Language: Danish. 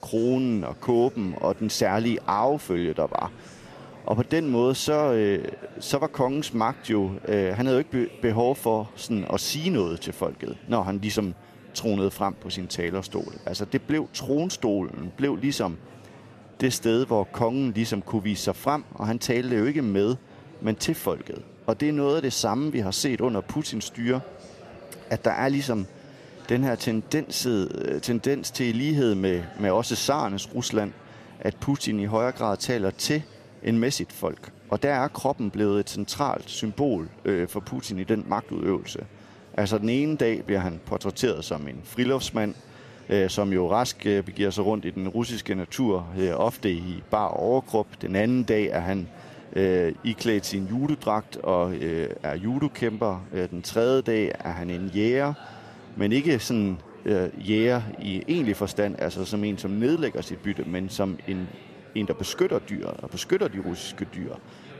kronen og kåben og den særlige arvefølge, der var. Og på den måde, så, øh, så var kongens magt jo. Øh, han havde jo ikke behov for sådan, at sige noget til folket, når han ligesom tronede frem på sin talerstol. Altså det blev tronstolen, blev ligesom det sted, hvor kongen ligesom kunne vise sig frem, og han talte jo ikke med, men til folket. Og det er noget af det samme, vi har set under Putins styre, at der er ligesom den her tendens, tendens til i lighed med, med også Sarnes Rusland, at Putin i højere grad taler til en med sit folk. Og der er kroppen blevet et centralt symbol øh, for Putin i den magtudøvelse. Altså den ene dag bliver han portrætteret som en friluftsmand, øh, som jo rask øh, begiver sig rundt i den russiske natur, øh, ofte i bare overkrop. Den anden dag er han øh, iklædt sin judodragt og øh, er judokæmper. Den tredje dag er han en jæger, men ikke sådan en øh, jæger i egentlig forstand, altså som en, som nedlægger sit bytte, men som en en, der beskytter dyret og beskytter de russiske dyr.